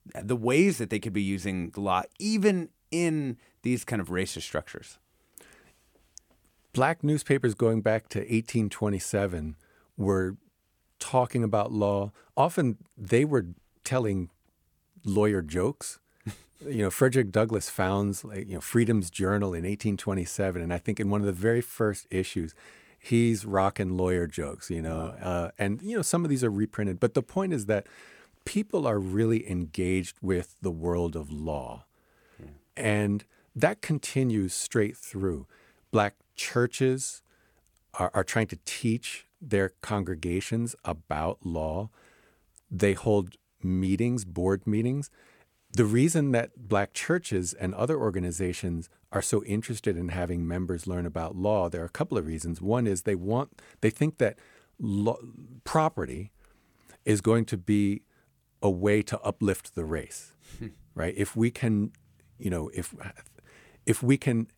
the ways that they could be using the law even in these kind of racist structures black newspapers going back to 1827 were talking about law often they were telling lawyer jokes You know Frederick Douglass founds you know Freedom's Journal in 1827, and I think in one of the very first issues, he's rocking lawyer jokes. You know, Uh, and you know some of these are reprinted, but the point is that people are really engaged with the world of law, and that continues straight through. Black churches are, are trying to teach their congregations about law. They hold meetings, board meetings the reason that black churches and other organizations are so interested in having members learn about law there are a couple of reasons one is they want they think that law, property is going to be a way to uplift the race right if we can you know if if we can